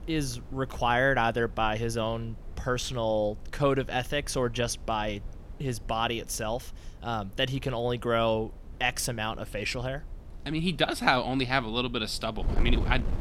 is required either by his own personal code of ethics or just by his body itself, um, that he can only grow X amount of facial hair? I mean, he does have only have a little bit of stubble. I mean, I,